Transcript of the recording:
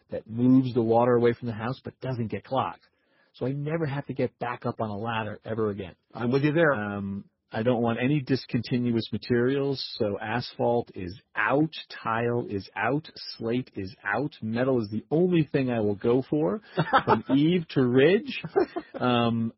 that moves the water away from the house but doesn't get clogged. So I never have to get back up on a ladder ever again. I'm with you there. Um i don't want any discontinuous materials so asphalt is out tile is out slate is out metal is the only thing i will go for from eve to ridge um,